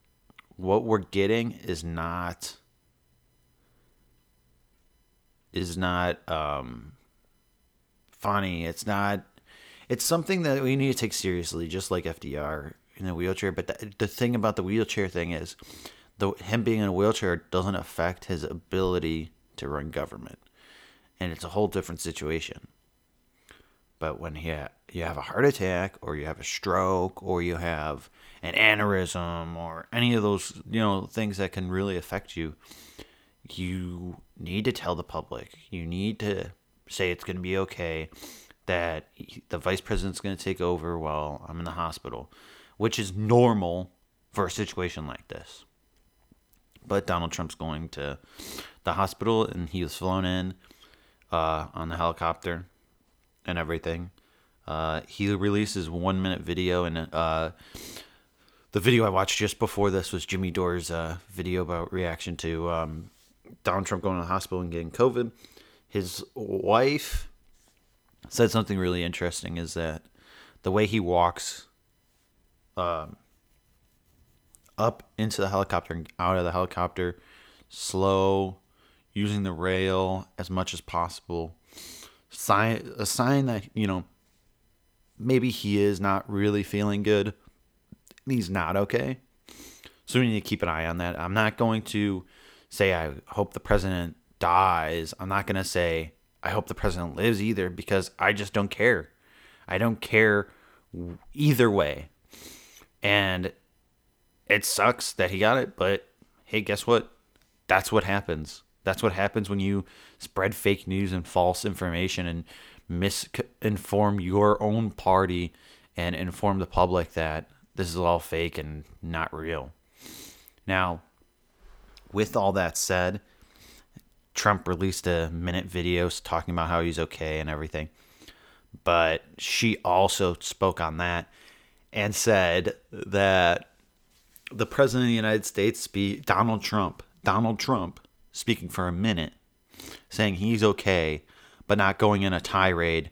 what we're getting is not is not um, funny it's not it's something that we need to take seriously just like fdr in a wheelchair but the, the thing about the wheelchair thing is the him being in a wheelchair doesn't affect his ability to run government and it's a whole different situation but when he ha- you have a heart attack or you have a stroke or you have an aneurysm or any of those you know things that can really affect you you Need to tell the public. You need to say it's going to be okay. That he, the vice president's going to take over while I'm in the hospital, which is normal for a situation like this. But Donald Trump's going to the hospital, and he was flown in uh, on the helicopter, and everything. Uh, he releases one minute video, and uh, the video I watched just before this was Jimmy Dore's uh, video about reaction to. Um, Donald Trump going to the hospital and getting COVID. His wife said something really interesting: is that the way he walks um, up into the helicopter and out of the helicopter, slow, using the rail as much as possible, sign, a sign that you know maybe he is not really feeling good. He's not okay, so we need to keep an eye on that. I'm not going to. Say, I hope the president dies. I'm not going to say, I hope the president lives either because I just don't care. I don't care either way. And it sucks that he got it, but hey, guess what? That's what happens. That's what happens when you spread fake news and false information and misinform your own party and inform the public that this is all fake and not real. Now, with all that said, Trump released a minute video talking about how he's okay and everything. But she also spoke on that and said that the president of the United States, be Donald Trump, Donald Trump, speaking for a minute, saying he's okay, but not going in a tirade